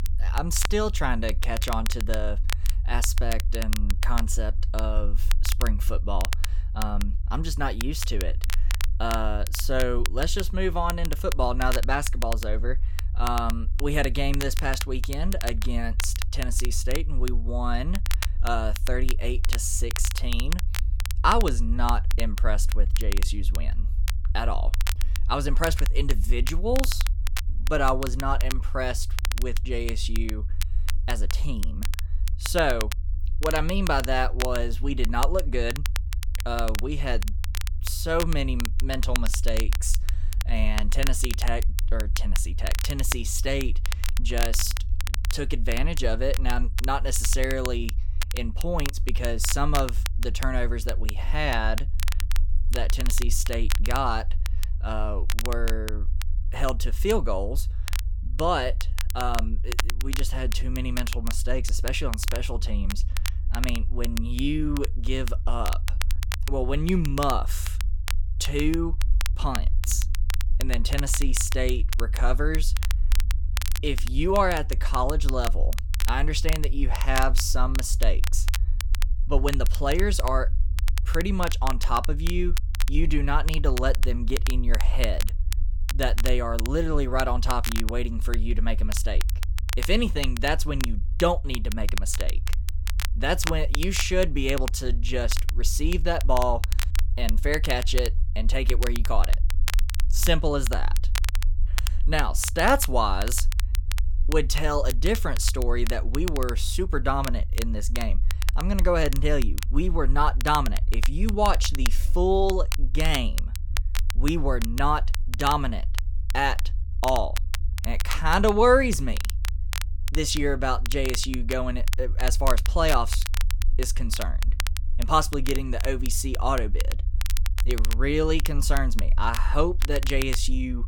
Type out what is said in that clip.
i'm still trying to catch on to the aspect and concept of spring football um, i'm just not used to it uh, so let's just move on into football now that basketball's over um, we had a game this past weekend against tennessee state and we won 38 to 16 i was not impressed with jsu's win at all i was impressed with individuals but i was not impressed with jsu as a team so what i mean by that was we did not look good uh, we had so many m- mental mistakes and Tennessee Tech, or Tennessee Tech, Tennessee State just took advantage of it. Now, not necessarily in points, because some of the turnovers that we had that Tennessee State got uh, were held to field goals. But um, it, we just had too many mental mistakes, especially on special teams. I mean, when you give up, well, when you muff two punts, and then Tennessee State recovers. If you are at the college level, I understand that you have some mistakes. But when the players are pretty much on top of you, you do not need to let them get in your head that they are literally right on top of you, waiting for you to make a mistake. If anything, that's when you don't need to make a mistake. That's when you should be able to just receive that ball and fair catch it and take it where you caught it. Simple as that. Now, stats wise, would tell a different story that we were super dominant in this game. I'm going to go ahead and tell you, we were not dominant. If you watch the full game, we were not dominant at all. And it kind of worries me this year about JSU going as far as playoffs is concerned and possibly getting the OVC auto bid. It really concerns me. I hope that JSU